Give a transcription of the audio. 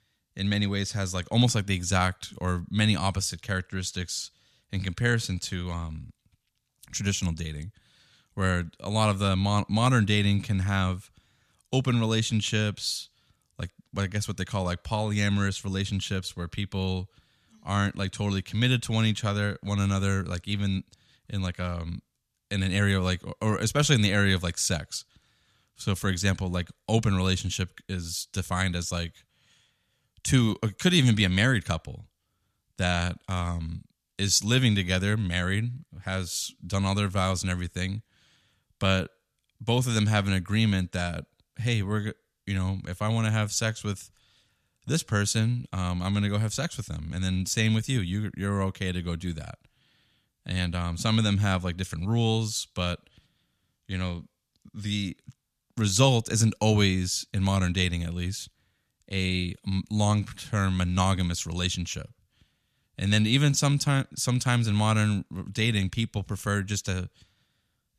in many ways, has like almost like the exact or many opposite characteristics in comparison to um, traditional dating, where a lot of the mo- modern dating can have open relationships, like I guess what they call like polyamorous relationships, where people aren't like totally committed to one each other, one another, like even. In like um in an area like or especially in the area of like sex, so for example, like open relationship is defined as like two it could even be a married couple that um is living together, married, has done all their vows and everything, but both of them have an agreement that hey, we're you know if I want to have sex with this person, um, I'm gonna go have sex with them, and then same with you, you you're okay to go do that. And um, some of them have like different rules, but you know the result isn't always in modern dating, at least a long-term monogamous relationship. And then even sometimes, sometimes in modern dating, people prefer just to